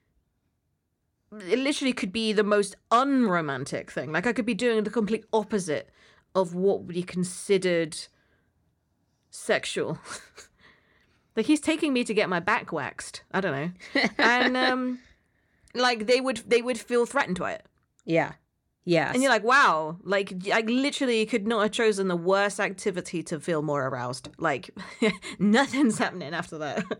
it literally could be the most unromantic thing. Like I could be doing the complete opposite of what would be considered sexual. like he's taking me to get my back waxed. I don't know. And, um, Like they would, they would feel threatened by it. Yeah, yeah. And you're like, wow, like, I literally, could not have chosen the worst activity to feel more aroused. Like, nothing's happening after that.